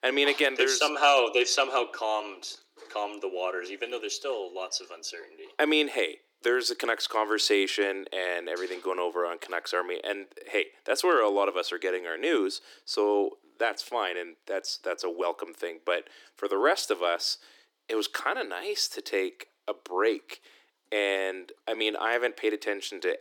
I mean, again, there's somehow they've somehow calmed calmed the waters, even though there's still lots of uncertainty. I mean, hey. There's a Canucks conversation and everything going over on Canucks Army, and hey, that's where a lot of us are getting our news, so that's fine and that's that's a welcome thing. But for the rest of us, it was kind of nice to take a break. And I mean, I haven't paid attention to